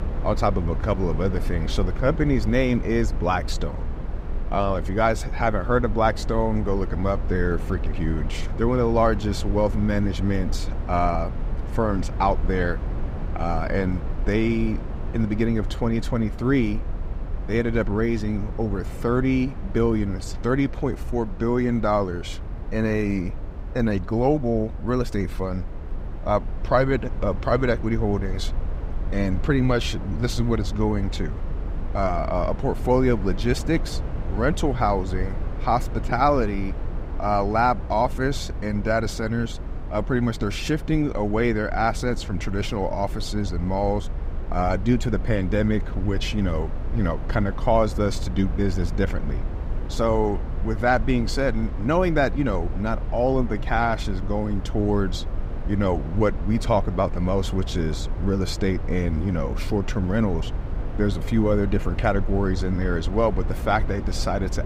on top of a couple of other things so the company's name is blackstone uh if you guys haven't heard of blackstone go look them up they're freaking huge they're one of the largest wealth management uh firms out there uh, and they in the beginning of 2023 they ended up raising over 30 billion it's 30.4 billion dollars in a in a global real estate fund uh, private uh, private equity holdings and pretty much this is what it's going to uh, a portfolio of logistics rental housing hospitality uh, lab office and data centers uh, pretty much, they're shifting away their assets from traditional offices and malls uh, due to the pandemic, which you know, you know, kind of caused us to do business differently. So, with that being said, n- knowing that you know, not all of the cash is going towards you know what we talk about the most, which is real estate and you know short-term rentals. There's a few other different categories in there as well, but the fact they decided to